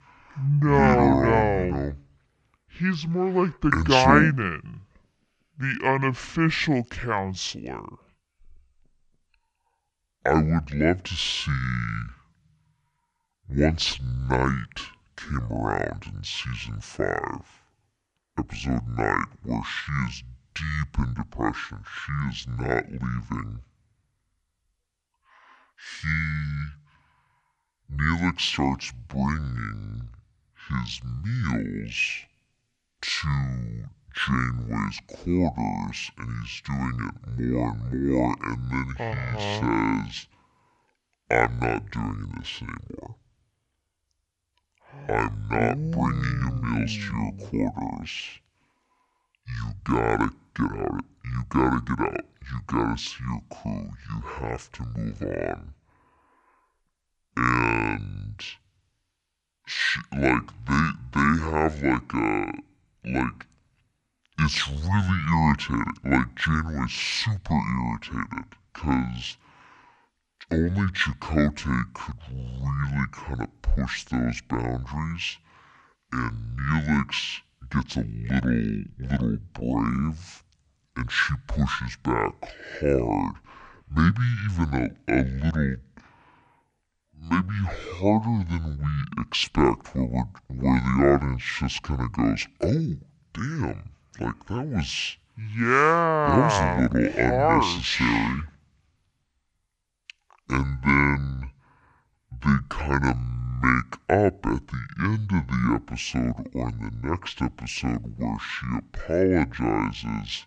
no, later no. on. You no, know? no. He's more like the in so, the unofficial counselor. I would love to see once night came around in season five, episode night, where she is deep in depression. She is not leaving. He, Neelix starts bringing his meals to Janeway's quarters, and he's doing it more and more. And then he uh-huh. says, "I'm not doing this anymore." I'm not Ooh. bringing you meals to your quarters. You gotta get out. You gotta get out. You gotta see your crew. You have to move on. And she like they they have like a like it's really irritating. Like Janeway's super irritated because only Chakotay could really kind of push those boundaries. And Neelix gets a little little brave, and she pushes back hard. Maybe even a, a little maybe harder than we expect where we're, where the audience just kind of goes oh damn like that was yeah that was a little harsh. unnecessary and then they kind of make up at the end of the episode or in the next episode where she apologizes